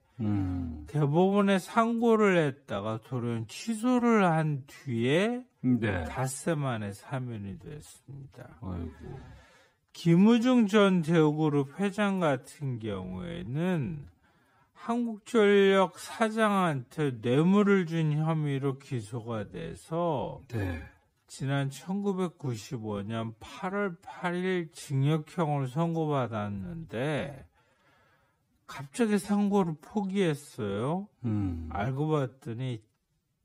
대법원에 상고를 했다가 도로 취소를 한 뒤에 네. 닷새 만에 사면이 됐습니다. 이고 김우중 전 대우그룹 회장 같은 경우에는 한국전력 사장한테 뇌물을 준 혐의로 기소가 돼서 네. 지난 1995년 8월 8일 징역형을 선고받았는데 갑자기 상고를 포기했어요. 음. 알고 봤더니.